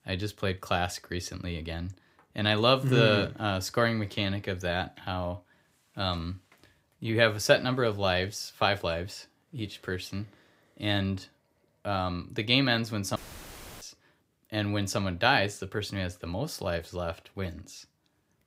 I just played Class recently again. And I love the mm. uh, scoring mechanic of that. How um, you have a set number of lives, five lives, each person, and um, the game ends when someone dies. And when someone dies, the person who has the most lives left wins.